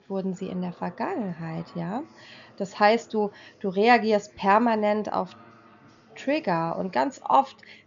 wurden sie in der vergangenheit ja das heißt du, du reagierst permanent auf trigger und ganz oft